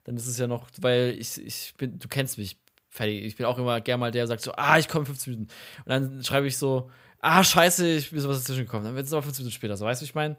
Dann ist es ja noch, weil ich, ich bin, du kennst mich. Ich bin auch immer gerne mal der, der sagt so: Ah, ich komme 15 Minuten. Und dann schreibe ich so: Ah, scheiße, ich bin sowas dazwischen gekommen. Dann wird es noch 15 Minuten später. So weißt du, ich meine,